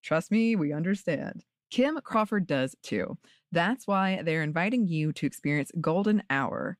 Trust me, we understand. Kim Crawford does too. That's why they're inviting you to experience Golden Hour,